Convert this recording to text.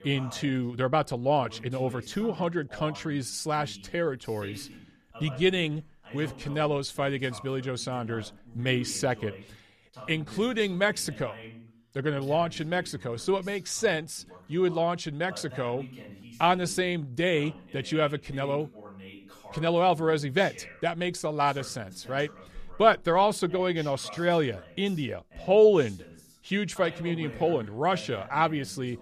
into they're about to launch in over 200 countries slash territories beginning with canelo's fight against billy joe saunders may 2nd including mexico they're going to launch in Mexico. So it makes sense you would launch in Mexico on the same day that you have a Canelo, Canelo Alvarez event. That makes a lot of sense, right? But they're also going in Australia, India, Poland, huge fight community in Poland, Russia. Obviously,